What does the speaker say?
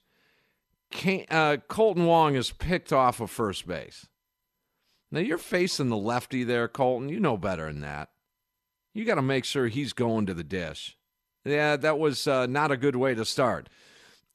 can't, uh Colton Wong is picked off of first base. Now you're facing the lefty there, Colton. You know better than that. You got to make sure he's going to the dish. Yeah, that was uh not a good way to start.